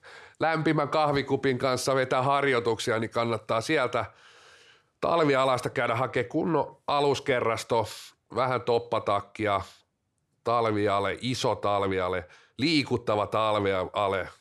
lämpimän kahvikupin kanssa vetää harjoituksia, niin kannattaa sieltä alasta käydä hakemaan kunnon aluskerrasto, vähän toppatakkia, talvialle, iso talvialle, liikuttava alle,